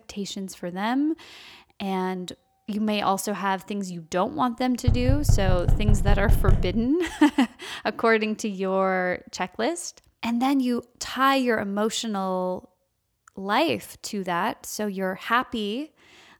for them and you may also have things you don't want them to do, so things that are forbidden according to your checklist. And then you tie your emotional life to that. So you're happy